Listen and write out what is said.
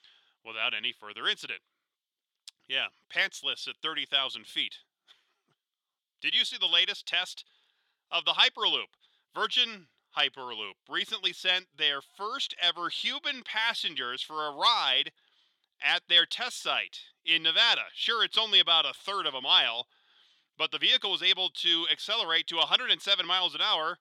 without any further incident. Yeah, pantsless at thirty thousand feet. Did you see the latest test of the Hyperloop? Virgin Hyperloop recently sent their first ever human passengers for a ride at their test site in Nevada. Sure, it's only about a third of a mile, but the vehicle was able to accelerate to 107 miles an hour